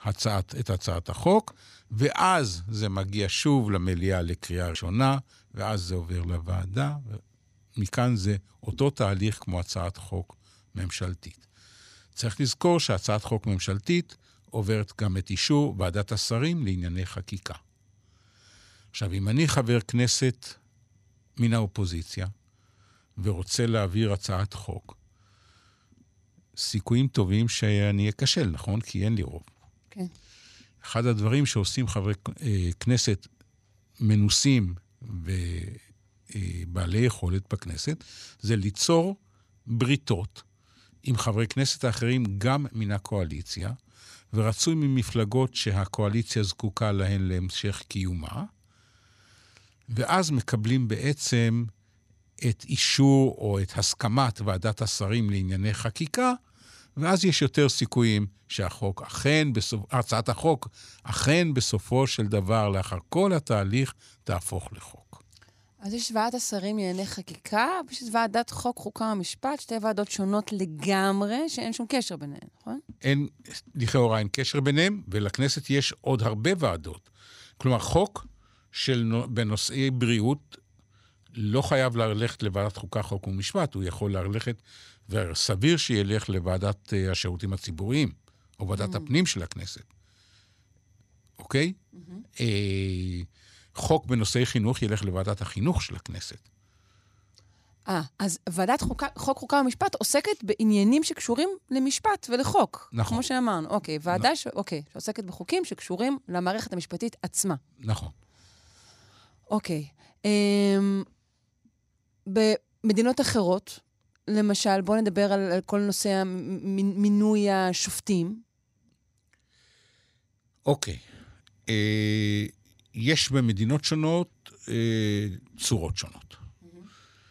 הצעת, את הצעת החוק. ואז זה מגיע שוב למליאה לקריאה ראשונה, ואז זה עובר לוועדה, ומכאן זה אותו תהליך כמו הצעת חוק ממשלתית. צריך לזכור שהצעת חוק ממשלתית עוברת גם את אישור ועדת השרים לענייני חקיקה. עכשיו, אם אני חבר כנסת מן האופוזיציה ורוצה להעביר הצעת חוק, סיכויים טובים שאני אכשל, נכון? כי אין לי רוב. כן. Okay. אחד הדברים שעושים חברי כנסת מנוסים ובעלי יכולת בכנסת, זה ליצור בריתות עם חברי כנסת האחרים גם מן הקואליציה, ורצוי ממפלגות שהקואליציה זקוקה להן להמשך קיומה, ואז מקבלים בעצם את אישור או את הסכמת ועדת השרים לענייני חקיקה. ואז יש יותר סיכויים שהחוק אכן בסופו, הרצאת החוק אכן בסופו של דבר, לאחר כל התהליך, תהפוך לחוק. אז יש ועדת השרים לענייני חקיקה, ויש ועדת חוק, חוקה ומשפט, שתי ועדות שונות לגמרי, שאין שום קשר ביניהן, נכון? אין, לכאורה אין קשר ביניהן, ולכנסת יש עוד הרבה ועדות. כלומר, חוק של בנושאי בריאות לא חייב ללכת לוועדת חוקה, חוק ומשפט, הוא יכול ללכת... וסביר שילך לוועדת השירותים הציבוריים, או mm-hmm. ועדת הפנים של הכנסת, אוקיי? Okay? Mm-hmm. Uh, חוק בנושאי חינוך ילך לוועדת החינוך של הכנסת. אה, ah, אז ועדת חוקה, חוק חוקה ומשפט חוק עוסקת בעניינים שקשורים למשפט ולחוק. נכון. כמו שאמרנו, אוקיי. Okay, ועדה נ- ש- okay, שעוסקת בחוקים שקשורים למערכת המשפטית עצמה. נכון. אוקיי. Okay. Um, במדינות אחרות, למשל, בואו נדבר על, על כל נושא המ, מינוי השופטים. אוקיי. Okay. Uh, יש במדינות שונות uh, צורות שונות. Mm-hmm.